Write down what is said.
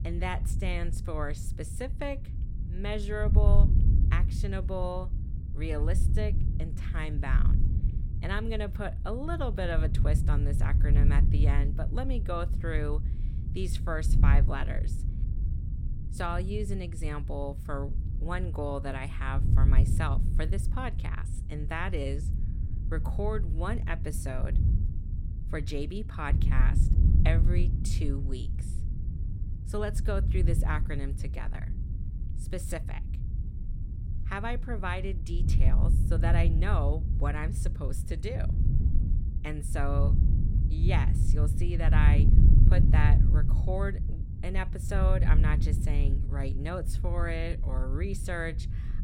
And that stands for Specific, Measurable, Actionable, Realistic, and Time Bound. And I'm going to put a little bit of a twist on this acronym at the end, but let me go through these first five letters. So I'll use an example for one goal that I have for myself for this podcast, and that is record one episode for JB Podcast. Every two weeks. So let's go through this acronym together. Specific. Have I provided details so that I know what I'm supposed to do? And so, yes, you'll see that I put that record an episode. I'm not just saying write notes for it or research.